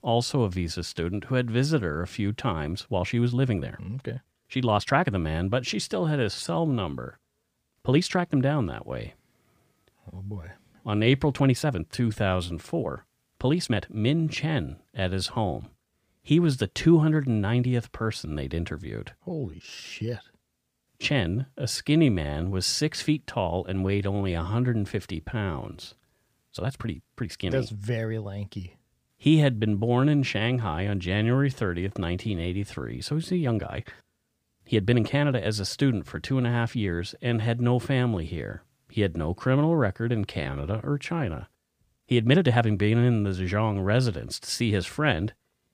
also a Visa student, who had visited her a few times while she was living there. Okay. She'd lost track of the man, but she still had his cell number. Police tracked him down that way. Oh boy. On April 27, 2004, police met Min Chen at his home. He was the 290th person they'd interviewed. Holy shit. Chen, a skinny man, was 6 feet tall and weighed only 150 pounds. So that's pretty pretty skinny. That's very lanky. He had been born in Shanghai on January 30th, 1983, so he's a young guy. He had been in Canada as a student for two and a half years and had no family here. He had no criminal record in Canada or China. He admitted to having been in the Zhejiang residence to see his friend.